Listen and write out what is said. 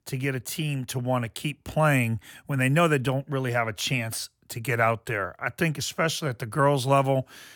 to get a team to want to keep playing when they know they don't really have a chance. To get out there, I think, especially at the girls' level,